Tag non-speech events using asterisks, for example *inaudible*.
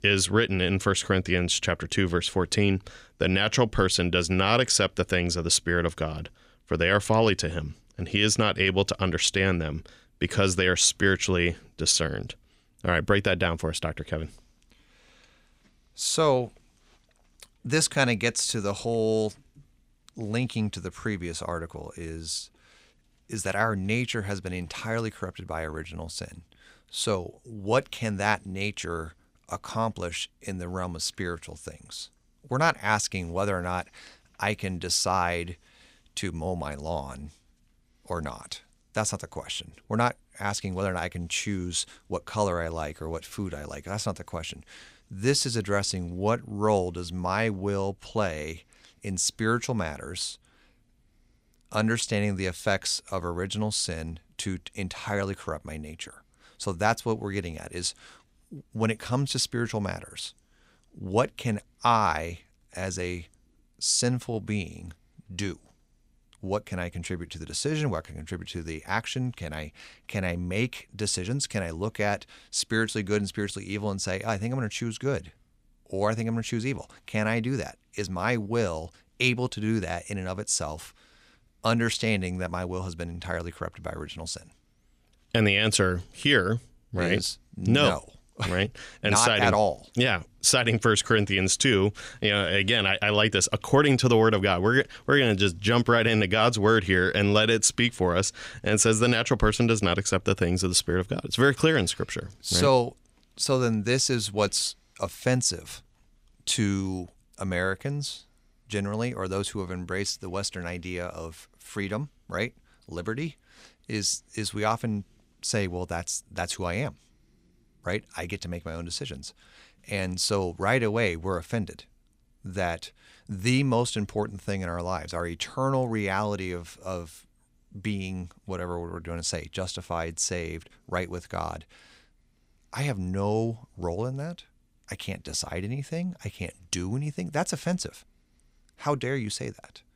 is written in 1 Corinthians chapter 2 verse 14, the natural person does not accept the things of the spirit of God, for they are folly to him, and he is not able to understand them because they are spiritually discerned. All right, break that down for us, Dr. Kevin. So, this kind of gets to the whole linking to the previous article is is that our nature has been entirely corrupted by original sin so what can that nature accomplish in the realm of spiritual things we're not asking whether or not i can decide to mow my lawn or not that's not the question we're not asking whether or not i can choose what color i like or what food i like that's not the question this is addressing what role does my will play in spiritual matters understanding the effects of original sin to entirely corrupt my nature so that's what we're getting at is when it comes to spiritual matters what can i as a sinful being do what can i contribute to the decision what can i contribute to the action can i can i make decisions can i look at spiritually good and spiritually evil and say oh, i think i'm going to choose good or i think i'm going to choose evil can i do that is my will able to do that in and of itself understanding that my will has been entirely corrupted by original sin and the answer here right is no, no. Right. And *laughs* not citing, at all. Yeah. Citing First Corinthians two. you know, again, I, I like this. According to the word of God, we're we're going to just jump right into God's word here and let it speak for us. And it says the natural person does not accept the things of the spirit of God. It's very clear in Scripture. Right? So so then this is what's offensive to Americans generally or those who have embraced the Western idea of freedom. Right. Liberty is is we often say, well, that's that's who I am right i get to make my own decisions and so right away we're offended that the most important thing in our lives our eternal reality of, of being whatever we're going to say justified saved right with god i have no role in that i can't decide anything i can't do anything that's offensive how dare you say that